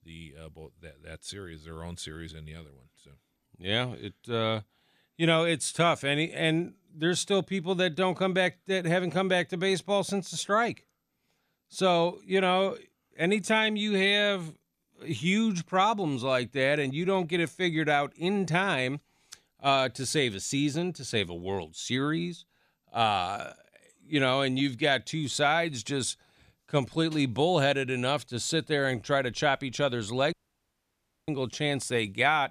the uh both that, that series, their own series and the other one. So yeah, it, uh, you know, it's tough. And, he, and there's still people that don't come back, that haven't come back to baseball since the strike. So, you know, anytime you have huge problems like that and you don't get it figured out in time uh, to save a season, to save a World Series, uh, you know, and you've got two sides just completely bullheaded enough to sit there and try to chop each other's legs single chance they got